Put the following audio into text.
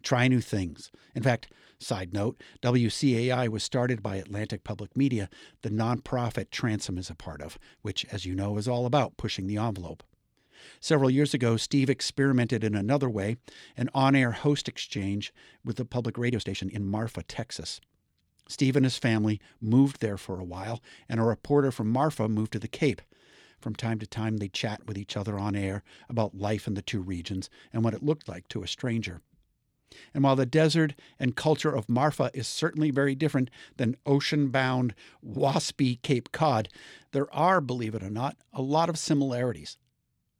Try new things. In fact, side note, WCAI was started by Atlantic Public Media, the nonprofit Transom is a part of, which, as you know, is all about pushing the envelope. Several years ago, Steve experimented in another way an on air host exchange with a public radio station in Marfa, Texas. Steve and his family moved there for a while, and a reporter from Marfa moved to the Cape from time to time they'd chat with each other on air about life in the two regions and what it looked like to a stranger and while the desert and culture of Marfa is certainly very different than ocean-bound waspy cape cod there are believe it or not a lot of similarities